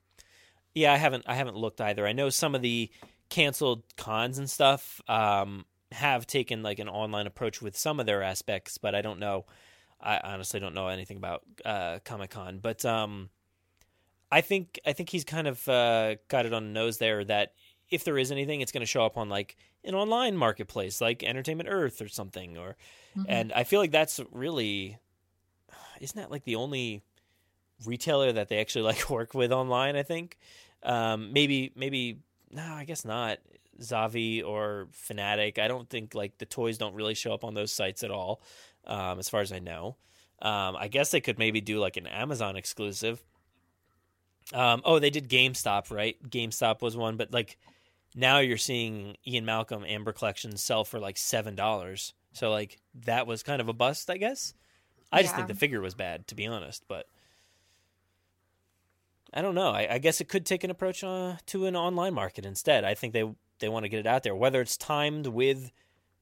yeah i haven't i haven't looked either i know some of the canceled cons and stuff um have taken like an online approach with some of their aspects, but I don't know i honestly don't know anything about uh comic con but um i think I think he's kind of uh, got it on the nose there that if there is anything it's gonna show up on like an online marketplace like entertainment earth or something or mm-hmm. and I feel like that's really isn't that like the only retailer that they actually like work with online i think um maybe maybe no I guess not zavi or fanatic i don't think like the toys don't really show up on those sites at all um, as far as i know um, i guess they could maybe do like an amazon exclusive um, oh they did gamestop right gamestop was one but like now you're seeing ian malcolm amber collection sell for like seven dollars so like that was kind of a bust i guess i yeah. just think the figure was bad to be honest but i don't know i, I guess it could take an approach uh, to an online market instead i think they they want to get it out there, whether it's timed with